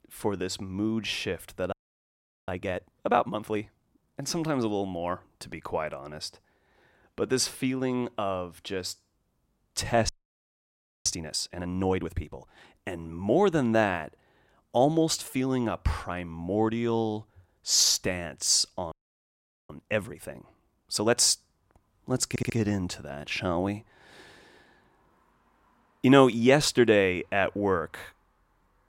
for this mood shift that I get about monthly and sometimes a little more, to be quite honest. But this feeling of just testiness and annoyed with people and more than that almost feeling a primordial stance on everything so let's, let's get into that shall we you know yesterday at work